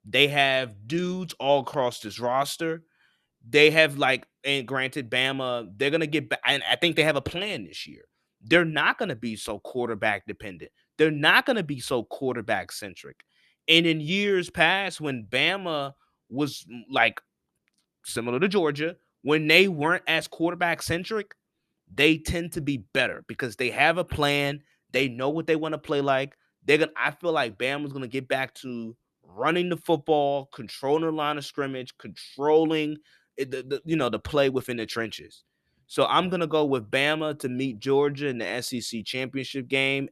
They have dudes all across this roster. They have like, and granted, Bama, they're gonna get back, and I think they have a plan this year they're not going to be so quarterback dependent they're not going to be so quarterback centric and in years past when bama was like similar to georgia when they weren't as quarterback centric they tend to be better because they have a plan they know what they want to play like they're gonna i feel like bama's gonna get back to running the football controlling the line of scrimmage controlling the, the you know the play within the trenches so, I'm going to go with Bama to meet Georgia in the SEC championship game